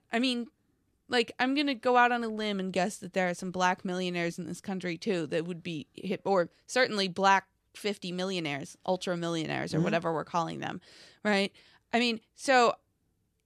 i mean like i'm going to go out on a limb and guess that there are some black millionaires in this country too that would be hip, or certainly black 50 millionaires ultra millionaires or mm-hmm. whatever we're calling them right i mean so